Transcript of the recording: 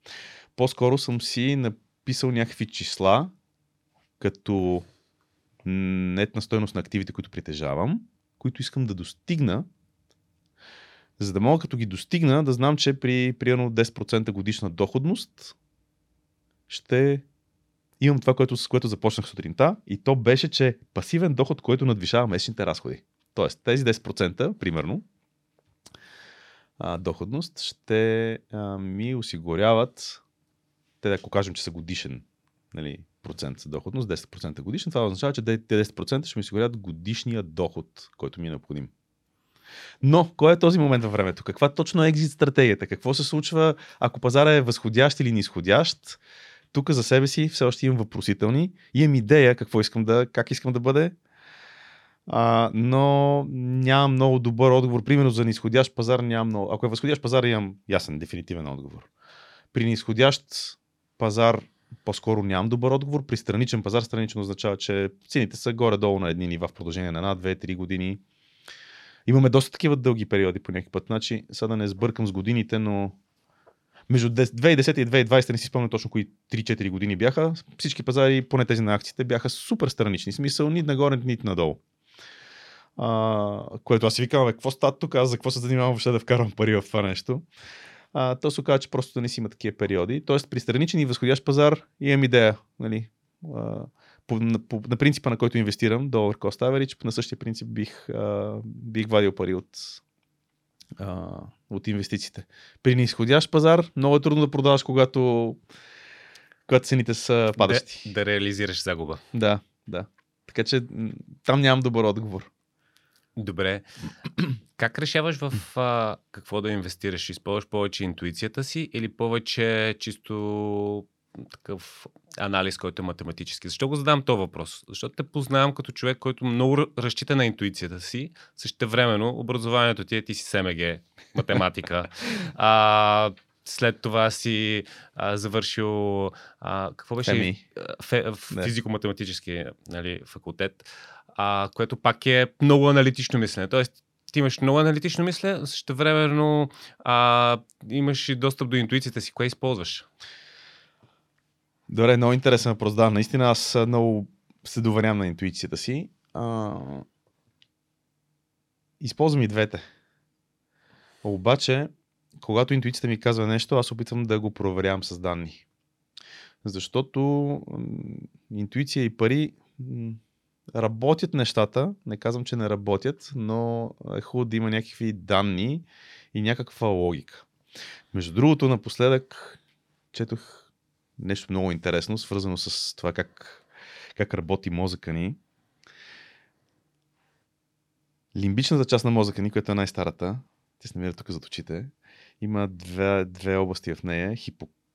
По-скоро съм си написал някакви числа, като нетна стоеност на активите, които притежавам, които искам да достигна, за да мога като ги достигна да знам, че при 10% годишна доходност ще имам това, с което започнах сутринта. И то беше, че пасивен доход, който надвишава местните разходи. Тоест, тези 10%, примерно, доходност, ще ми осигуряват. Те, ако кажем, че са годишен нали, процент за доходност, 10% годишен, това означава, че тези 10% ще ми осигурят годишния доход, който ми е необходим. Но, кой е този момент във времето? Каква точно е екзит стратегията? Какво се случва, ако пазара е възходящ или нисходящ? тук за себе си все още имам въпросителни. Имам идея какво искам да, как искам да бъде. А, но нямам много добър отговор. Примерно за нисходящ пазар нямам много. Ако е възходящ пазар, имам ясен, дефинитивен отговор. При нисходящ пазар по-скоро нямам добър отговор. При страничен пазар странично означава, че цените са горе-долу на едни нива в продължение на една, две, три години. Имаме доста такива дълги периоди по някакъв път. Значи, сега да не сбъркам с годините, но между 2010 и 2020 не си спомням точно кои 3-4 години бяха. Всички пазари, поне тези на акциите, бяха супер странични. Смисъл нито нагоре, нито надолу. Което аз си викам какво става тук. Аз за какво се занимавам въобще да вкарам пари в това нещо. А, то се оказа, че просто да не си има такива периоди. Тоест при страничен и възходящ пазар имам идея. Нали? А, по, на, по, на принципа, на който инвестирам, Dollar Cost Average, на същия принцип бих, а, бих вадил пари от... От инвестициите. При нисходящ пазар много е трудно да продаваш, когато, когато цените са падащи. Да, да реализираш загуба. Да, да. Така че там нямам добър отговор. Добре. Как решаваш в какво да инвестираш? Използваш повече интуицията си или повече чисто. Такъв анализ, който е математически. Защо го задам този въпрос? Защото те познавам като човек, който много разчита на интуицията си времено образованието ти е Ти си СМГ математика, а, след това си а, завършил а, какво беше Фе, в физико-математически нали, факултет, а, което пак е много аналитично мислене. Тоест, ти имаш много аналитично мислене същевременно а, имаш и достъп до интуицията си, кое използваш. Добре, много интересен въпрос дам. Наистина, аз много се доверявам на интуицията си. Използвам и двете. Обаче, когато интуицията ми казва нещо, аз опитвам да го проверявам с данни. Защото интуиция и пари работят нещата. Не казвам, че не работят, но е хубаво да има някакви данни и някаква логика. Между другото, напоследък четох нещо много интересно, свързано с това как, как работи мозъка ни. Лимбичната част на мозъка ни, която е най-старата, ти се намира тук зад очите, има две, две области в нея, хипо,